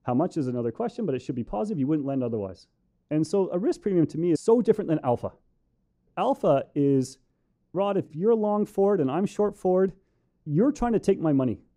How much is another question, but it should be positive. You wouldn't lend otherwise. And so, a risk premium to me is so different than alpha. Alpha is, Rod, if you're long forward and I'm short forward, you're trying to take my money